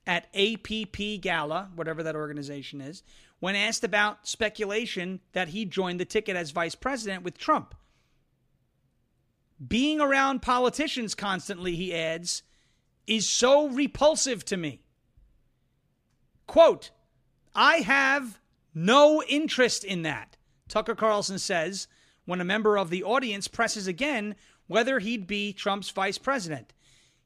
at APP Gala, whatever that organization is, when asked about speculation that he joined the ticket as vice president with Trump. Being around politicians constantly, he adds, is so repulsive to me. Quote, I have no interest in that, Tucker Carlson says when a member of the audience presses again whether he'd be trump's vice president